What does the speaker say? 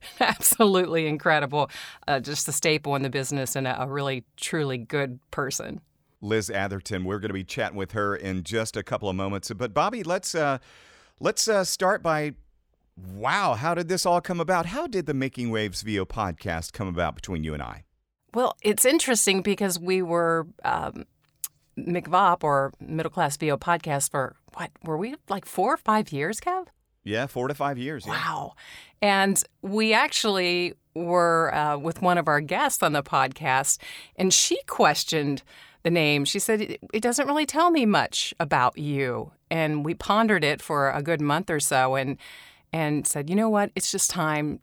Absolutely incredible, uh, just a staple in the business and a, a really truly good person. Liz Atherton, we're going to be chatting with her in just a couple of moments. But Bobby, let's uh, let's uh, start by, wow, how did this all come about? How did the Making Waves Vo Podcast come about between you and I? Well, it's interesting because we were. Um, McVop or middle class VO podcast for what were we like four or five years, Kev? Yeah, four to five years. Yeah. Wow, and we actually were uh, with one of our guests on the podcast, and she questioned the name. She said it doesn't really tell me much about you, and we pondered it for a good month or so, and and said, you know what? It's just time